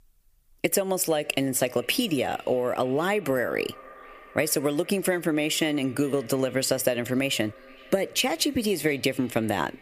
It's almost like an encyclopedia or a library, right? So we're looking for information and Google delivers us that information. But Chat GPT is very different from that.